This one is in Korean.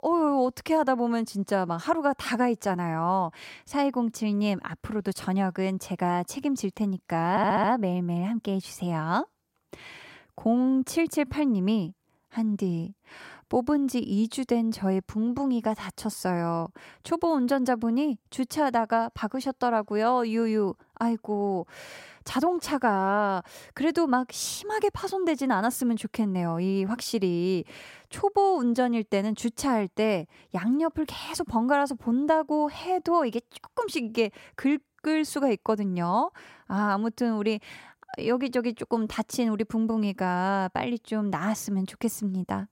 어우 어떻게 하다 보면 진짜 막 하루가 다가 있잖아요. 사이공칠님 앞으로도 저녁은 제가 책임질 테니까 매일매일 함께해 주세요. 0778님이 한디. 뽑은 지 2주 된 저의 붕붕이가 다쳤어요. 초보 운전자분이 주차하다가 박으셨더라고요. 유유. 아이고. 자동차가 그래도 막 심하게 파손되진 않았으면 좋겠네요. 이 확실히. 초보 운전일 때는 주차할 때 양옆을 계속 번갈아서 본다고 해도 이게 조금씩 이게 긁을 수가 있거든요. 아, 아무튼 우리. 여기저기 조금 다친 우리 붕붕이가 빨리 좀 나았으면 좋겠습니다.